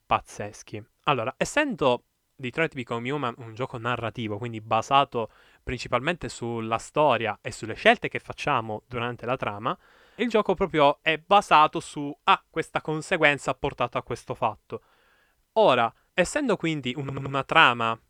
pazzeschi. Allora, essendo... Detroit Become Human, un gioco narrativo, quindi basato principalmente sulla storia e sulle scelte che facciamo durante la trama. Il gioco proprio è basato su ah, questa conseguenza ha portato a questo fatto. Ora, essendo quindi una trama